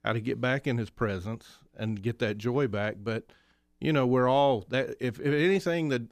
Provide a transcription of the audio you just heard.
how to get back in his presence and get that joy back. But, you know, we're all, that, if, if anything the